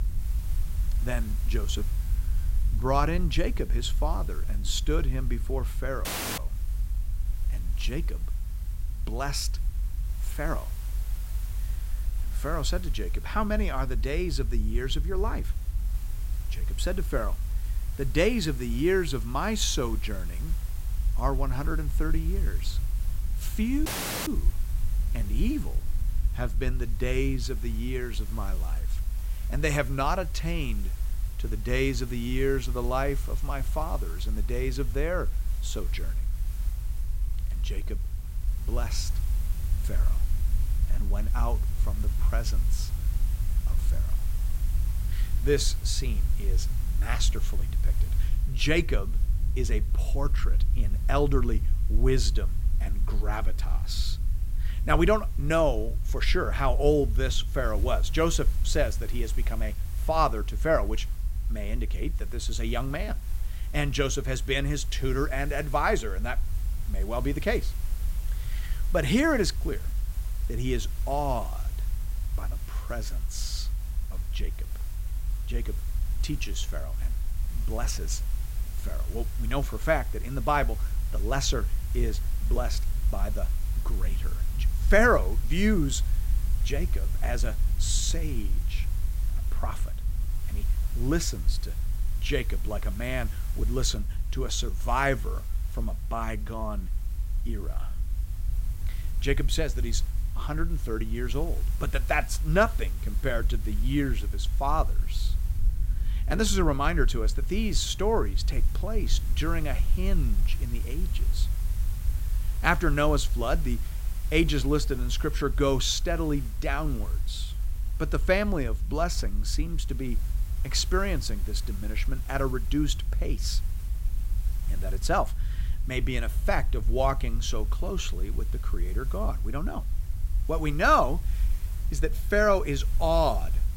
Then Joseph brought in Jacob his father and stood him before Pharaoh. And Jacob blessed Pharaoh. And Pharaoh said to Jacob, How many are the days of the years of your life? Jacob said to Pharaoh, the days of the years of my sojourning are 130 years. Few and evil have been the days of the years of my life, and they have not attained to the days of the years of the life of my fathers and the days of their sojourning. And Jacob blessed Pharaoh and went out from the presence of Pharaoh. This scene is masterfully depicted. Jacob is a portrait in elderly wisdom and gravitas. Now, we don't know for sure how old this Pharaoh was. Joseph says that he has become a father to Pharaoh, which may indicate that this is a young man. And Joseph has been his tutor and advisor, and that may well be the case. But here it is clear that he is awed by the presence of Jacob. Jacob teaches Pharaoh and blesses Pharaoh. Well, we know for a fact that in the Bible, the lesser is blessed by the greater. Pharaoh views Jacob as a sage and a prophet, and he listens to Jacob like a man would listen to a survivor from a bygone era. Jacob says that he's 130 years old, but that that's nothing compared to the years of his fathers. And this is a reminder to us that these stories take place during a hinge in the ages. After Noah's flood, the ages listed in Scripture go steadily downwards, but the family of blessings seems to be experiencing this diminishment at a reduced pace, and that itself may be an effect of walking so closely with the Creator God. We don't know. What we know is that Pharaoh is awed